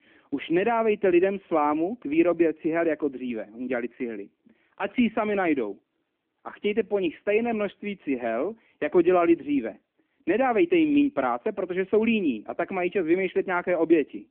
Už nedávejte lidem slámu k výrobě cihel jako dříve. Oni dělali cihly. Ať si ji sami najdou. A chtějte po nich stejné množství cihel, jako dělali dříve. Nedávejte jim míň práce, protože jsou líní a tak mají čas vymýšlet nějaké oběti.